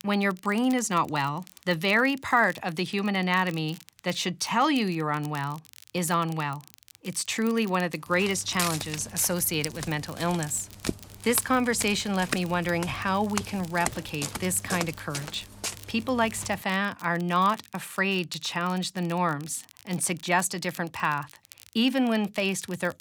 when your brain is not well, the very part of the human anatomy that should tell you you're unwell is unwell. It's truly one of the greatest challenges associated with mental illness. This conversation left me wondering how we can replicate this kind of courage. People like Stephane are not afraid to challenge the norms and suggest a different path, even when faced with their